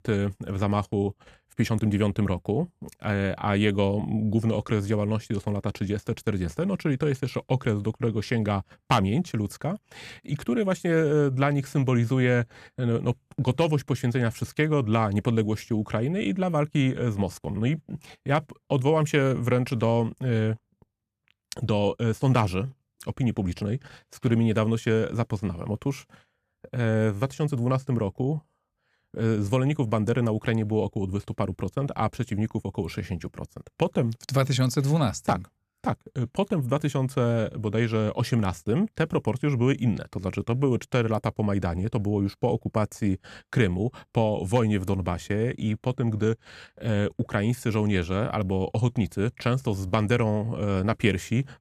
w zamachu w 1959 roku, a jego główny okres działalności to są lata 30-40, no czyli to jest jeszcze okres, do którego sięga pamięć ludzka i który właśnie dla nich symbolizuje gotowość poświęcenia wszystkiego dla niepodległości Ukrainy i dla walki z Moskwą. No i ja odwołam się wręcz do. Do sondaży opinii publicznej, z którymi niedawno się zapoznałem. Otóż w 2012 roku zwolenników bandery na Ukrainie było około 20 paru procent, a przeciwników około 60 Potem. W 2012, tak. Tak. Potem w 18 te proporcje już były inne. To znaczy, to były 4 lata po Majdanie, to było już po okupacji Krymu, po wojnie w Donbasie i po tym, gdy ukraińscy żołnierze albo ochotnicy często z banderą na piersi